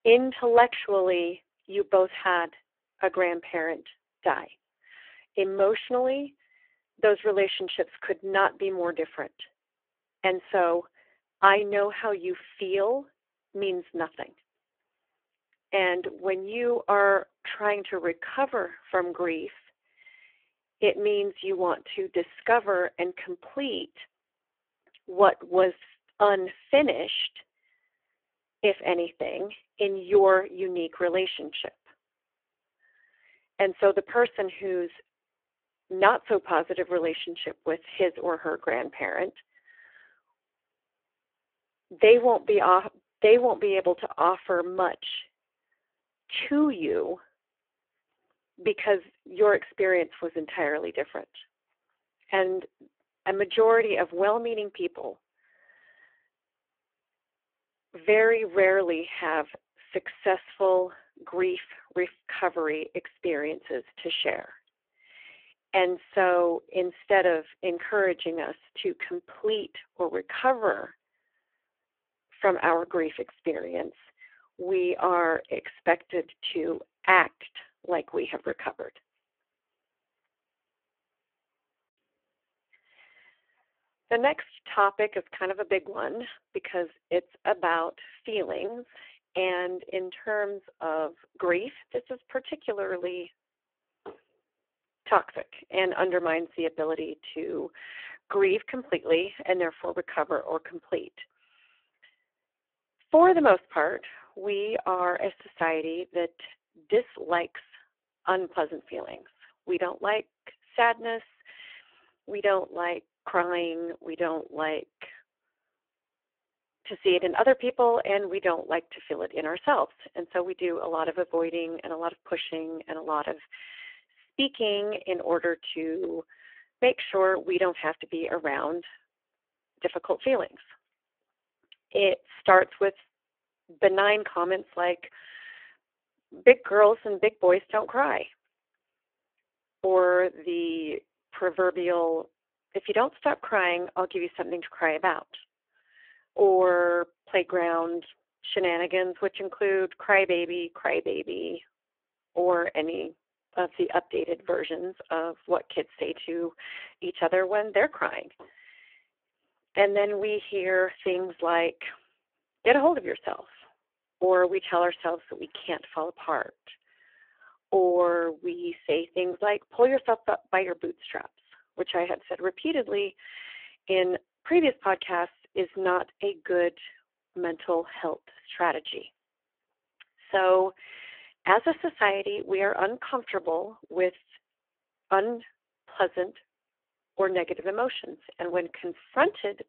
Intellectually, you both had a grandparent die. Emotionally, those relationships could not be more different. And so, I know how you feel means nothing and when you are trying to recover from grief it means you want to discover and complete what was unfinished if anything in your unique relationship and so the person who's not so positive relationship with his or her grandparent they won't be they won't be able to offer much to you because your experience was entirely different. And a majority of well meaning people very rarely have successful grief recovery experiences to share. And so instead of encouraging us to complete or recover from our grief experience, we are expected to act like we have recovered. The next topic is kind of a big one because it's about feelings. And in terms of grief, this is particularly toxic and undermines the ability to grieve completely and therefore recover or complete. For the most part, we are a society that dislikes unpleasant feelings. We don't like sadness. We don't like crying. We don't like to see it in other people and we don't like to feel it in ourselves. And so we do a lot of avoiding and a lot of pushing and a lot of speaking in order to make sure we don't have to be around difficult feelings. It starts with benign comments like big girls and big boys don't cry or the proverbial if you don't stop crying I'll give you something to cry about or playground shenanigans which include cry baby cry baby or any of the updated versions of what kids say to each other when they're crying. And then we hear things like, get a hold of yourself. Or we tell ourselves that we can't fall apart. Or we say things like, pull yourself up by your bootstraps, which I have said repeatedly in previous podcasts is not a good mental health strategy. So, as a society, we are uncomfortable with unpleasant. Or negative emotions. And when confronted